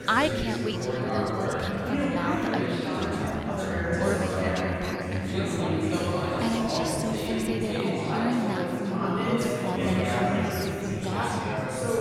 I can't wait to hear those words coming from the mouth of my future husband or my future partner, and I was just so fixated on hearing that from a romantic love that I almost forgot